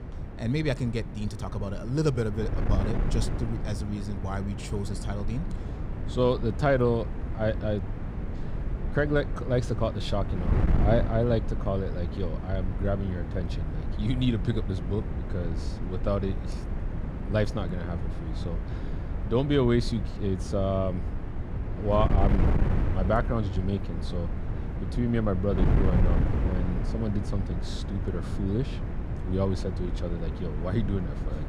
and maybe I can get Dean to talk about it a little bit of it about it, just re- as the reason why we chose this title, Dean. So, the title, I, I Craig likes to call it the shock and all. I, I like to call it like, yo, I'm grabbing your attention. Like you need to pick up this book because without it, life's not going to happen for you. So don't be a waste. You It's, um, well, I'm, my background is Jamaican. So between me and my brother growing up, when someone did something stupid or foolish, we always said to each other, like, yo, why are you doing that for?